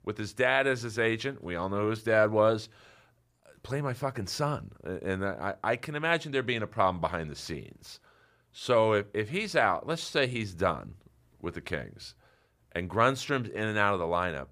with his dad as his agent, we all know who his dad was. Play my fucking son. And I, I can imagine there being a problem behind the scenes. So if, if he's out, let's say he's done with the Kings and Grunstrom's in and out of the lineup.